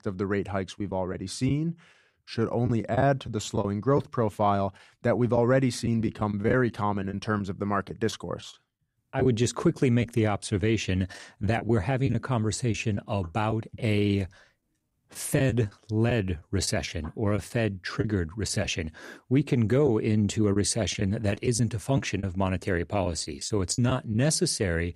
of the rate hikes we've already seen should only add to the slowing growth profile that we've already seen become very common in terms of the market discourse. I would just quickly make the observation that we're having a conversation about a Fed led recession or a Fed triggered recession, we can go into a recession that isn't a function of monetary policy. So it's not necessary